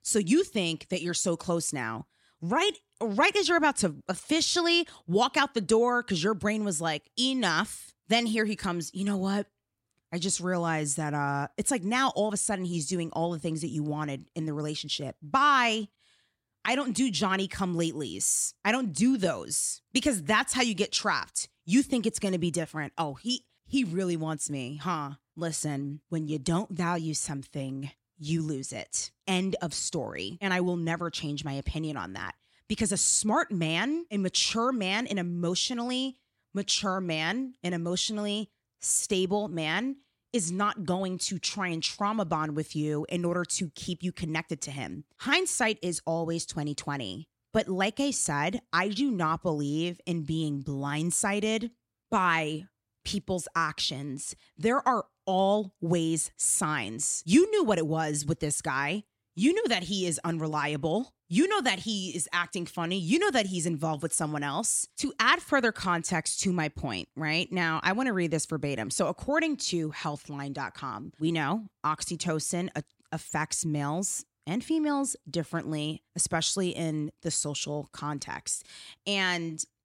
so you think that you're so close now. Right, right as you're about to officially walk out the door, because your brain was like enough. Then here he comes. You know what? I just realized that uh, it's like now all of a sudden he's doing all the things that you wanted in the relationship. Bye. I don't do Johnny Come Latelys. I don't do those because that's how you get trapped. You think it's going to be different. Oh, he he really wants me, huh? Listen, when you don't value something, you lose it. End of story. And I will never change my opinion on that because a smart man, a mature man, an emotionally mature man, an emotionally stable man is not going to try and trauma bond with you in order to keep you connected to him. Hindsight is always 2020. But like I said, I do not believe in being blindsided by people's actions. There are always signs. You knew what it was with this guy. You knew that he is unreliable. You know that he is acting funny. You know that he's involved with someone else. To add further context to my point, right? Now, I want to read this verbatim. So, according to healthline.com, we know oxytocin affects males and females differently, especially in the social context. And